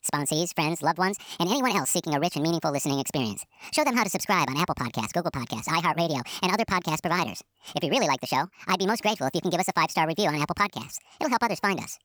sponsees, friends, loved ones, and anyone else seeking a rich and meaningful listening experience. Show them how to subscribe on Apple Podcasts, Google Podcasts, iHeartRadio, and other podcast providers. If you really like the show, I'd be most grateful if you can give us a five star review on Apple Podcasts. It'll help others find us.